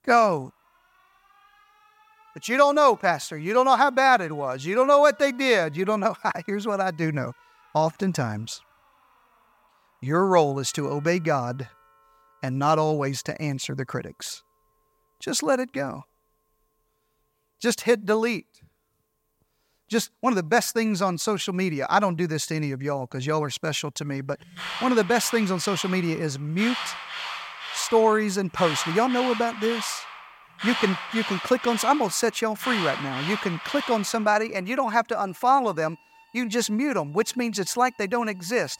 go. But you don't know, Pastor. You don't know how bad it was. You don't know what they did. You don't know. How. Here's what I do know. Oftentimes, your role is to obey God and not always to answer the critics. Just let it go. Just hit delete. Just one of the best things on social media. I don't do this to any of y'all because y'all are special to me, but. One of the best things on social media is mute stories and posts. Do y'all know about this? You can, you can click on, I'm going to set y'all free right now. You can click on somebody and you don't have to unfollow them. You just mute them, which means it's like they don't exist.